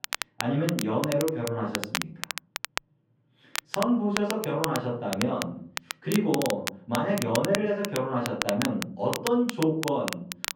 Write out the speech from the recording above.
아니면 연애로 결혼하셨습니까? 선 보셔서 결혼하셨다면, 그리고 만약 연애를 해서 결혼하셨다면, 어떤 조건,